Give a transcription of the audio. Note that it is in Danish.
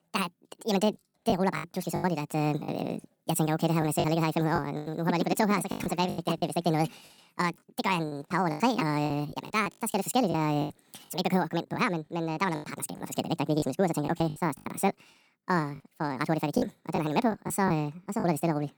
der, jamen det, det ruller bare lige pludselig så hurtigt, at øh, jeg tænker, okay, det her universitet har ligget her i 500 år, og nu, nu hopper jeg lige på det tog her, og så kan jeg komme tilbage, hvis ikke det, det, det, hvis ikke det er noget... Og det gør jeg en par år eller tre, ja. og øh, jamen der, der, der sker jeg lidt forskelligt, jeg, øh, som jeg ikke behøver at komme ind på her, men, men øh, der var noget med noget partnerskab og noget forskelligt, ikke? der ikke som det skulle, og så tænkte jeg, okay, så starter jeg bare selv og får ret hurtigt fat i Kim, og den er han jo med på, og så, øh, og så ruller det stille og roligt